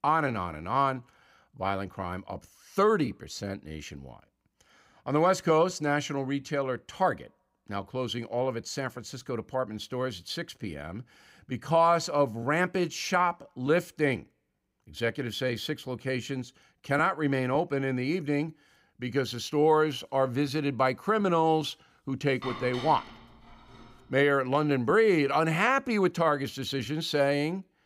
on and on and on, violent crime up 30% nationwide. On the West Coast, national retailer Target, now closing all of its San Francisco department stores at 6 p.m. because of rampant shoplifting. Executives say six locations cannot remain open in the evening because the stores are visited by criminals who take what they want. Mayor London Breed, unhappy with Target's decision, saying